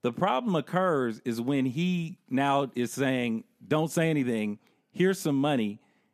the problem occurs is when he now is saying don't say anything here's some money